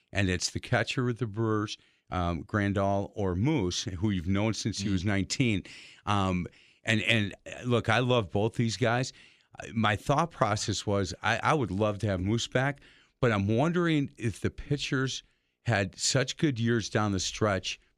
and it's the catcher with the Brewers, um, Grandall or Moose, who you've known since he was 19. Um, and, and look, I love both these guys. My thought process was I, I would love to have Moose back, but I'm wondering if the pitchers had such good years down the stretch